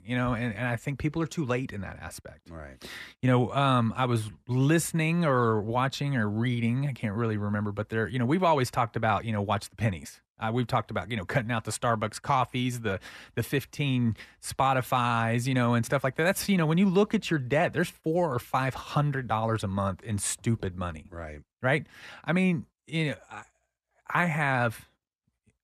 You know, and, and I think people are too late in that aspect. Right. You know, um, I was listening or watching or reading. I can't really remember, but there. You know, we've always talked about. You know, watch the pennies. Uh, we've talked about you know cutting out the Starbucks coffees, the the fifteen Spotify's, you know, and stuff like that. That's you know when you look at your debt, there's four or five hundred dollars a month in stupid money. Right, right. I mean, you know, I, I have